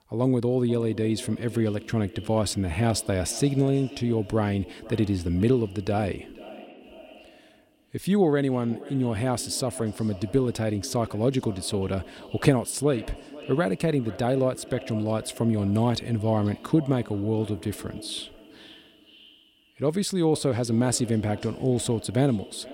Along with all the LEDs from every electronic device in the house, they are signaling to your brain that it is the middle of the day. If you or anyone in your house is suffering from a debilitating psychological disorder or cannot sleep, eradicating the daylight spectrum lights from your night environment could make a world of difference. It obviously also has a massive impact on all sorts of animals,